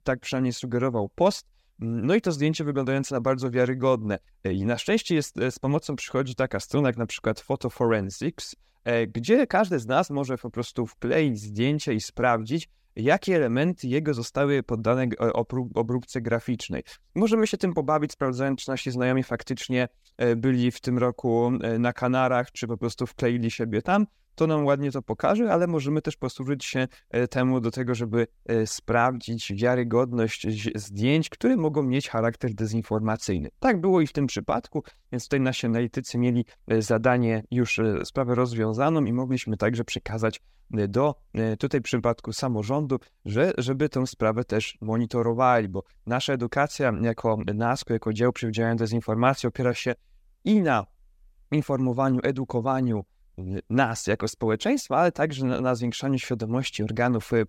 tak przynajmniej sugerował Post. No i to zdjęcie wyglądające na bardzo wiarygodne. I na szczęście jest, z pomocą przychodzi taka strona jak na przykład Photo Forensics, gdzie każdy z nas może po prostu wkleić zdjęcie i sprawdzić, jakie elementy jego zostały poddane obróbce graficznej. Możemy się tym pobawić, sprawdzając czy nasi znajomi faktycznie byli w tym roku na Kanarach, czy po prostu wkleili siebie tam. To nam ładnie to pokaże, ale możemy też posłużyć się temu do tego, żeby sprawdzić wiarygodność zdjęć, które mogą mieć charakter dezinformacyjny. Tak było i w tym przypadku, więc tutaj nasi analitycy mieli zadanie już sprawę rozwiązaną i mogliśmy także przekazać do tutaj w przypadku samorządu, że, żeby tę sprawę też monitorowali, bo nasza edukacja jako nas, jako dzieł przeciwdziałania dezinformacji opiera się i na informowaniu edukowaniu nas jako społeczeństwa, ale także na, na zwiększaniu świadomości organów